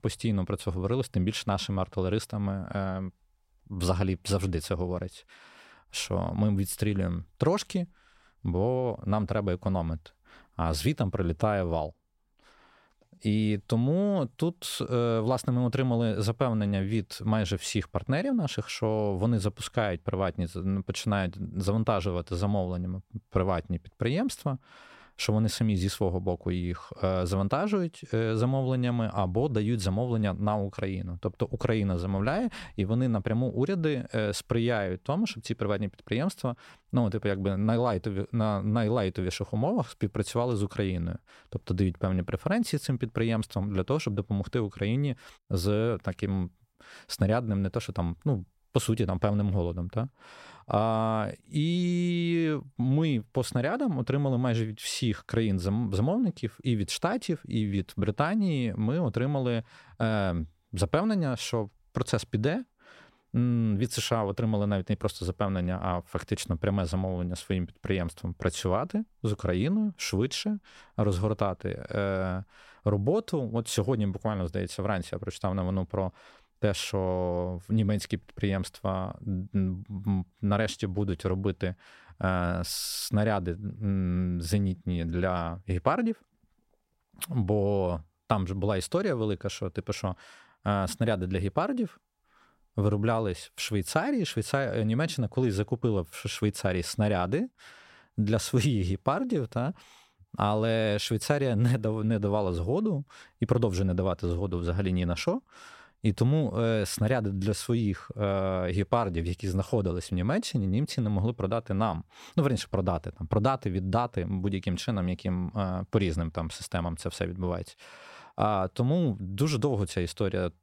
постійно про це говорилось, тим більше нашими артилеристами е, взагалі завжди це говорить. Що ми відстрілюємо трошки, бо нам треба економити. А звітом прилітає вал. І тому тут власне, ми отримали запевнення від майже всіх партнерів наших, що вони запускають приватні починають завантажувати замовленнями приватні підприємства. Що вони самі зі свого боку їх завантажують замовленнями або дають замовлення на Україну? Тобто Україна замовляє і вони напряму уряди сприяють тому, щоб ці приватні підприємства, ну типу, якби на лайтові, на найлайтовіших умовах співпрацювали з Україною. Тобто дають певні преференції цим підприємствам для того, щоб допомогти Україні з таким снарядним, не то що там, ну. По суті, там певним голодом, та а, і ми по снарядам отримали майже від всіх країн-замовників, і від Штатів, і від Британії ми отримали е, запевнення, що процес піде. Від США отримали навіть не просто запевнення, а фактично пряме замовлення своїм підприємством працювати з Україною швидше, розгортати е, роботу. От сьогодні, буквально здається, вранці я прочитав на мене про. Те, що німецькі підприємства, нарешті будуть робити снаряди зенітні для гіпардів. Бо там ж була історія велика, що типу що, снаряди для гіпардів вироблялись в Швейцарії, Швейцар... Німеччина колись закупила в Швейцарії снаряди для своїх гіпардів, та? але Швейцарія не давала згоду і продовжує не давати згоду взагалі ні на що. І тому е, снаряди для своїх е, гіпардів, які знаходились в Німеччині, німці не могли продати нам ну верніше, продати там, продати, віддати будь-яким чином, яким е, по різним там системам це все відбувається. Е, тому дуже довго ця історія